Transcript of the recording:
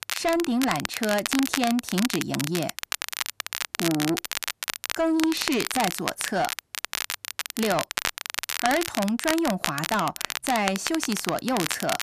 山顶缆车今天停止营业。五，更衣室在左侧。六，儿童专用滑道在休息所右侧